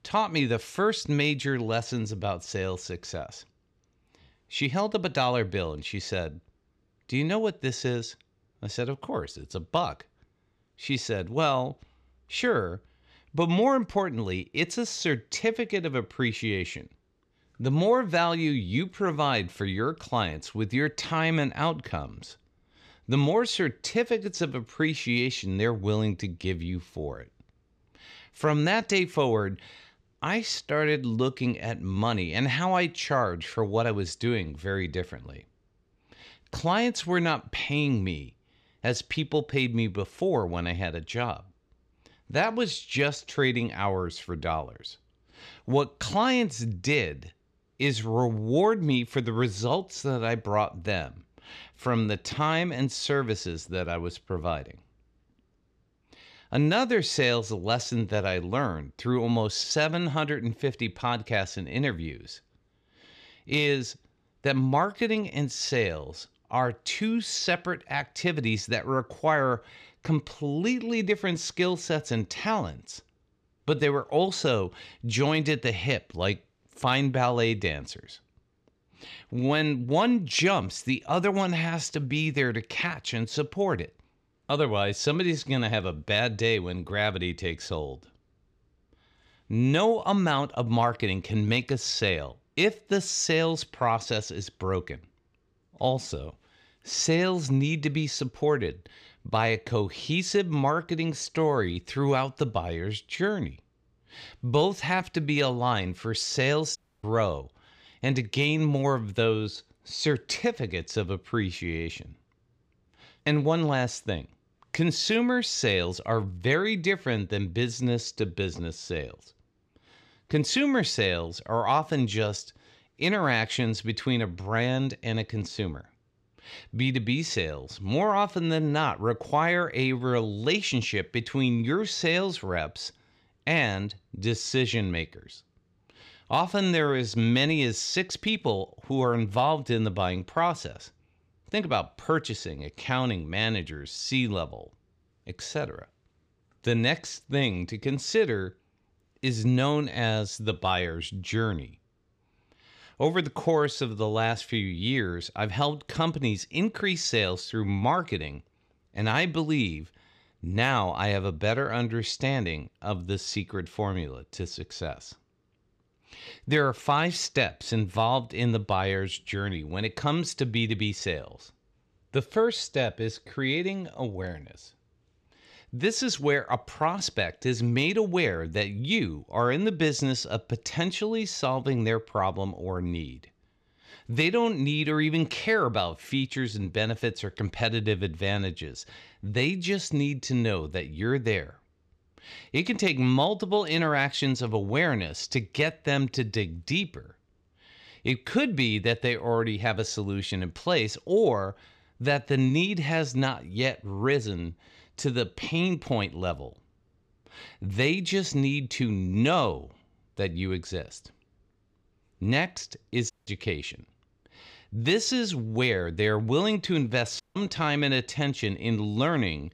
taught me the first major lessons about sales success. She held up a dollar bill and she said, Do you know what this is? I said, Of course, it's a buck. She said, Well, sure, but more importantly, it's a certificate of appreciation. The more value you provide for your clients with your time and outcomes, the more certificates of appreciation they're willing to give you for it. From that day forward, I started looking at money and how I charge for what I was doing very differently. Clients were not paying me as people paid me before when I had a job. That was just trading hours for dollars. What clients did is reward me for the results that I brought them from the time and services that I was providing. Another sales lesson that I learned through almost 750 podcasts and interviews is that marketing and sales are two separate activities that require completely different skill sets and talents, but they were also joined at the hip like fine ballet dancers. When one jumps, the other one has to be there to catch and support it. Otherwise, somebody's going to have a bad day when gravity takes hold. No amount of marketing can make a sale if the sales process is broken. Also, sales need to be supported by a cohesive marketing story throughout the buyer's journey. Both have to be aligned for sales grow and to gain more of those certificates of appreciation. And one last thing. Consumer sales are very different than business to business sales. Consumer sales are often just interactions between a brand and a consumer. B2B sales, more often than not, require a relationship between your sales reps and decision makers. Often, there are as many as six people who are involved in the buying process. Think about purchasing, accounting, managers, C level, etc. The next thing to consider is known as the buyer's journey. Over the course of the last few years, I've helped companies increase sales through marketing, and I believe now I have a better understanding of the secret formula to success. There are five steps involved in the buyer's journey when it comes to B2B sales. The first step is creating awareness. This is where a prospect is made aware that you are in the business of potentially solving their problem or need. They don't need or even care about features and benefits or competitive advantages. They just need to know that you're there. It can take multiple interactions of awareness to get them to dig deeper. It could be that they already have a solution in place or that the need has not yet risen to the pain point level. They just need to know that you exist. Next is education. This is where they are willing to invest some time and attention in learning.